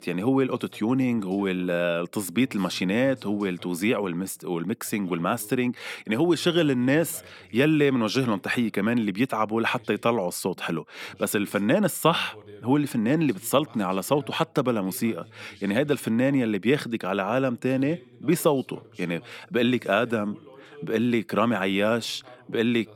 يعني هو الاوتو تيونينج هو التظبيط الماشينات هو التوزيع والميكسينج والماسترينج يعني هو شغل الناس يلي بنوجه لهم تحيه كمان اللي بيتعبوا لحتى يطلعوا الصوت حلو بس الفنان الصح هو الفنان اللي بتسلطني على صوته حتى بلا موسيقى يعني هذا الفنان يلي بياخدك على عالم تاني بصوته يعني لك آدم بقول لك رامي عياش، بقول